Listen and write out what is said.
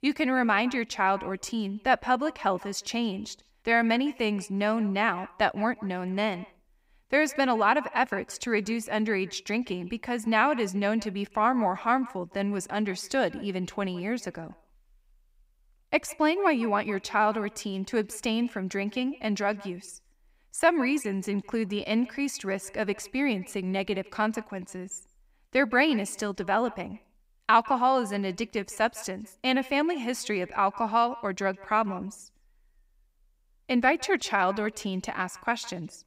You can remind your child or teen that public health has changed. There are many things known now that weren't known then. There has been a lot of efforts to reduce underage drinking because now it is known to be far more harmful than was understood even 20 years ago. Explain why you want your child or teen to abstain from drinking and drug use. Some reasons include the increased risk of experiencing negative consequences, their brain is still developing, alcohol is an addictive substance, and a family history of alcohol or drug problems. Invite your child or teen to ask questions.